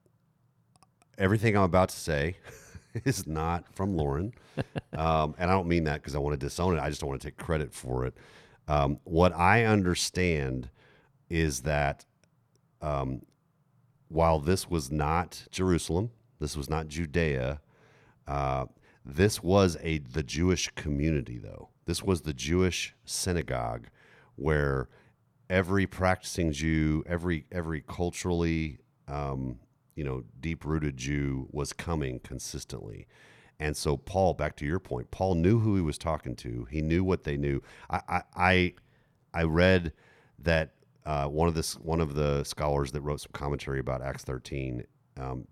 everything I'm about to say is not from Lauren. Um, and I don't mean that because I want to disown it, I just don't want to take credit for it. Um, what I understand is that um, while this was not Jerusalem, this was not Judea. Uh, this was a the Jewish community, though. This was the Jewish synagogue, where every practicing Jew, every every culturally, um, you know, deep rooted Jew was coming consistently. And so, Paul. Back to your point, Paul knew who he was talking to. He knew what they knew. I I I, I read that uh, one of this one of the scholars that wrote some commentary about Acts thirteen um,